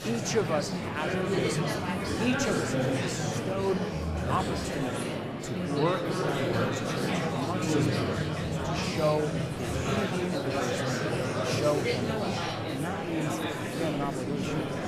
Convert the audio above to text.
Each of us has this gift. Each of us have been bestowed an opportunity to work in His church amongst His people to show His unity and diversity and show Him off. And that means we have an obligation.